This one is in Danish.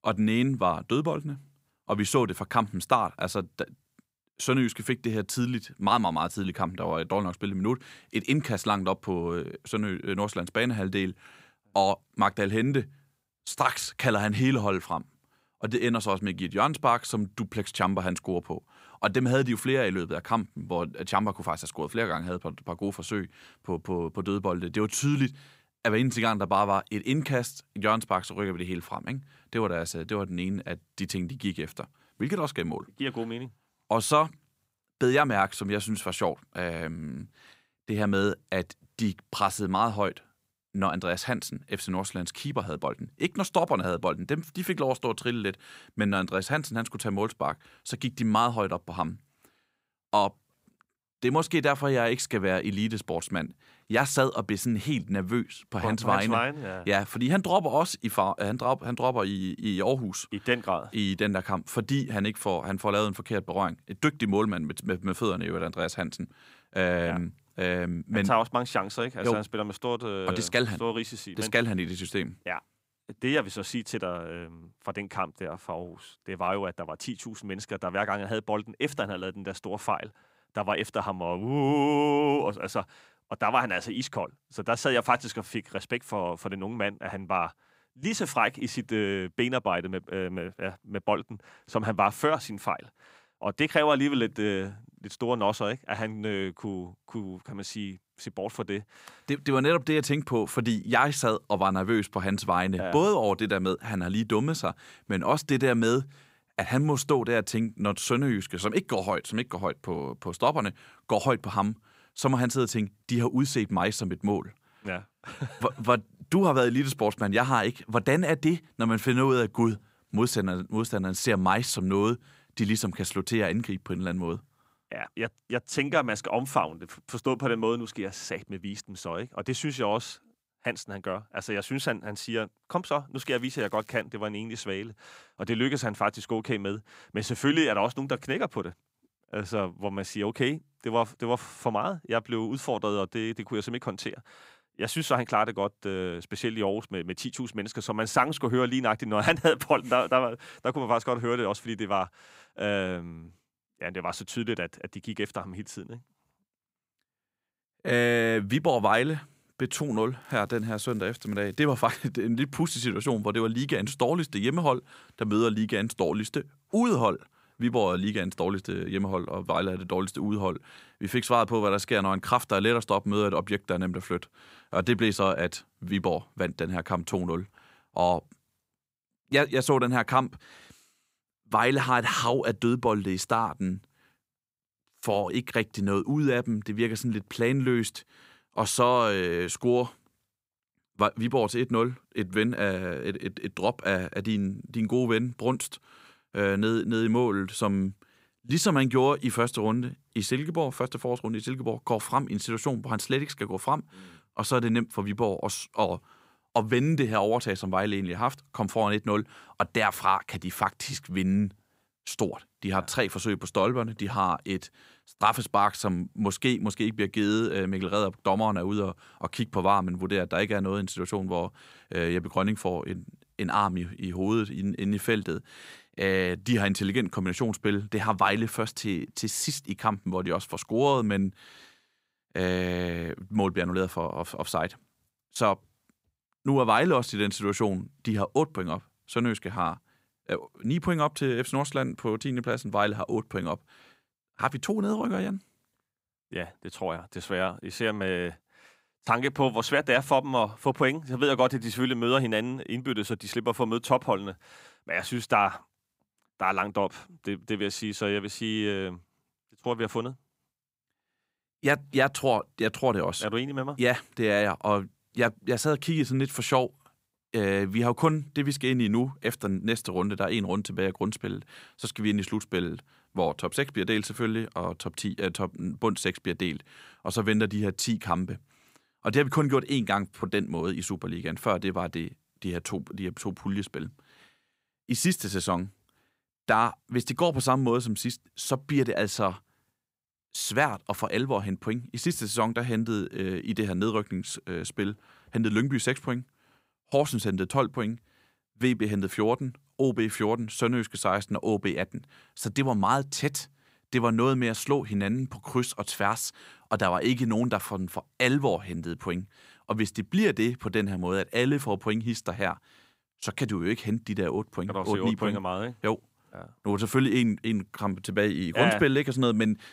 Og den ene var dødboldene. Og vi så det fra kampen start. Altså, Sønderjyske fik det her tidligt, meget, meget, meget tidligt kamp, der var et dårligt nok spillet minut. Et indkast langt op på Sønderjø Nordsjællands banehalvdel. Og Magdal Hente straks kalder han hele holdet frem. Og det ender så også med at give et som duplex han scorer på. Og dem havde de jo flere i løbet af kampen, hvor Champa kunne faktisk have scoret flere gange, havde et par gode forsøg på, på, på døde Det var tydeligt, at hver eneste gang, der bare var et indkast, et så rykker vi det hele frem. Ikke? Det, var der, altså, det var den ene af de ting, de gik efter. Hvilket også gav mål. Det giver god mening. Og så bed jeg mærke, som jeg synes var sjovt, øh, det her med, at de pressede meget højt når Andreas Hansen, FC Nordsjællands keeper, havde bolden. Ikke når stopperne havde bolden. Dem, de fik lov at stå og trille lidt. Men når Andreas Hansen han skulle tage målspark, så gik de meget højt op på ham. Og det er måske derfor, jeg ikke skal være elitesportsmand. Jeg sad og blev sådan helt nervøs på, på hans, på vegne. hans vegne. Ja. ja. fordi han dropper også i, han dropper, han dropper i, i Aarhus. I den grad. I den der kamp, fordi han, ikke får, han får lavet en forkert berøring. Et dygtig målmand med, med, med fødderne, jo, Andreas Hansen. Ja. Øhm, Øhm, men han tager også mange chancer, ikke? Altså jo. han spiller med stort, og det skal øh, han. stort risici. Det men. skal han i det system. Ja. Det jeg vil så sige til dig øh, fra den kamp der fra Aarhus, det var jo, at der var 10.000 mennesker, der hver gang havde bolden, efter han havde lavet den der store fejl, der var efter ham og... Uh, og, altså, og der var han altså iskold. Så der sad jeg faktisk og fik respekt for for den unge mand, at han var lige så fræk i sit øh, benarbejde med, øh, med, ja, med bolden, som han var før sin fejl. Og det kræver alligevel lidt, øh, lidt, store nosser, ikke? at han øh, kunne, kunne, kan man sige, se bort fra det. det. det. var netop det, jeg tænkte på, fordi jeg sad og var nervøs på hans vegne. Ja. Både over det der med, at han har lige dummet sig, men også det der med, at han må stå der og tænke, når et Sønderjyske, som ikke går højt, som ikke går højt på, på, stopperne, går højt på ham, så må han sidde og tænke, de har udset mig som et mål. Ja. hvor, hvor du har været elitesportsmand, jeg har ikke. Hvordan er det, når man finder ud af, at Gud modstanderen, modstanderen ser mig som noget, de ligesom kan slå til at angribe på en eller anden måde. Ja, jeg, jeg tænker, at man skal omfavne det. Forstå på den måde, nu skal jeg sat med vise dem så, ikke? Og det synes jeg også, Hansen han gør. Altså, jeg synes, han, han siger, kom så, nu skal jeg vise, at jeg godt kan. Det var en egentlig svale. Og det lykkedes han faktisk okay med. Men selvfølgelig er der også nogen, der knækker på det. Altså, hvor man siger, okay, det var, det var for meget. Jeg blev udfordret, og det, det kunne jeg simpelthen ikke håndtere. Jeg synes så, han klarede det godt, specielt i Aarhus med, med 10.000 mennesker, som man sagtens skulle høre lige nøjagtigt, når han havde bolden. Der, der, var, der, kunne man faktisk godt høre det, også fordi det var, øh, ja, det var så tydeligt, at, at de gik efter ham hele tiden. Ikke? Øh, Viborg Vejle b 2 her den her søndag eftermiddag. Det var faktisk en lidt pudsig situation, hvor det var Ligaens dårligste hjemmehold, der møder Ligaens dårligste udhold. Vi Viborg er ligaens dårligste hjemmehold, og Vejle er det dårligste udhold. Vi fik svaret på, hvad der sker, når en kraft, der er let at stoppe, møder et objekt, der er nemt at flytte. Og det blev så, at Viborg vandt den her kamp 2-0. Og jeg, jeg så den her kamp. Vejle har et hav af dødbolde i starten. Får ikke rigtig noget ud af dem. Det virker sådan lidt planløst. Og så øh, scorer Viborg til 1-0. Et ven af, et, et, et drop af, af din, din gode ven Brunst nede ned, i målet, som ligesom han gjorde i første runde i Silkeborg, første forårsrunde i Silkeborg, går frem i en situation, hvor han slet ikke skal gå frem, mm. og så er det nemt for Viborg at, at, at, vende det her overtag, som Vejle egentlig har haft, kom foran 1-0, og derfra kan de faktisk vinde stort. De har tre forsøg på stolperne, de har et straffespark, som måske, måske ikke bliver givet. Mikkel Redder, dommeren er ude og, og kigge på varmen, hvor der ikke er noget i en situation, hvor øh, jeg Jeppe for får en, en arm i, i hovedet, inde ind i feltet. De har intelligent kombinationsspil. Det har Vejle først til til sidst i kampen, hvor de også får scoret, men øh, målet bliver annulleret for off, offside. Så nu er Vejle også i den situation, de har 8 point op. Sønderjyske har ni point op til FC Nordsjælland på 10. pladsen. Vejle har 8 point op. Har vi to nedrykker igen? Ja, det tror jeg, desværre. ser med tanke på, hvor svært det er for dem at få point. Så ved jeg godt, at de selvfølgelig møder hinanden indbyttet, så de slipper for at møde topholdene. Men jeg synes, der er, der er langt op, det, det, vil jeg sige. Så jeg vil sige, at øh, det tror jeg, vi har fundet. Jeg, jeg, tror, jeg tror det også. Er du enig med mig? Ja, det er jeg. Og jeg, jeg sad og kiggede sådan lidt for sjov. Øh, vi har jo kun det, vi skal ind i nu, efter næste runde. Der er en runde tilbage af grundspillet. Så skal vi ind i slutspillet, hvor top 6 bliver delt selvfølgelig, og top, 10, äh, top bund 6 bliver delt. Og så venter de her 10 kampe. Og det har vi kun gjort én gang på den måde i Superligaen, før det var det, de, her to, de her to puljespil. I sidste sæson, der, hvis det går på samme måde som sidst, så bliver det altså svært at få alvor at hente point. I sidste sæson, der hentede øh, i det her nedrykningsspil, hentede Lyngby 6 point, Horsens hentede 12 point, VB hentede 14, OB 14, Sønderøske 16 og OB 18. Så det var meget tæt, det var noget med at slå hinanden på kryds og tværs, og der var ikke nogen, der for, den for alvor hentede point. Og hvis det bliver det på den her måde, at alle får point hister her, så kan du jo ikke hente de der otte point. Og point, point. Er meget. Ikke? Jo. Ja. Nu er det selvfølgelig en, en krampe tilbage i rundspil, ja. ikke, og sådan noget, men